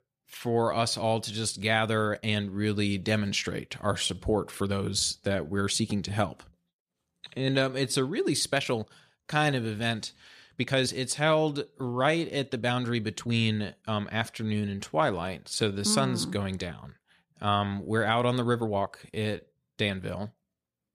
for us all to just gather and really demonstrate our support for those that we're seeking to help and um it's a really special kind of event because it's held right at the boundary between um afternoon and twilight so the mm. sun's going down um we're out on the river walk at Danville